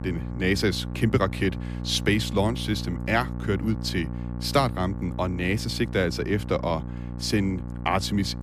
den NASA's kæmpe raket Space Launch System er kørt ud til startrampen, og NASA sigter altså efter at sende Artemis